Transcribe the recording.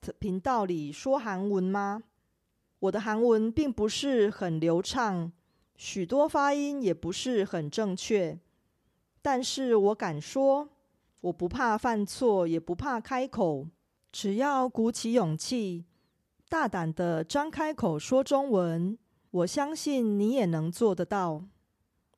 频道里说韩文吗？我的韩文并不是很流畅，许多发音也不是很正确，但是我敢说，我不怕犯错，也不怕开口。只要鼓起勇气，大胆的张开口说中文，我相信你也能做得到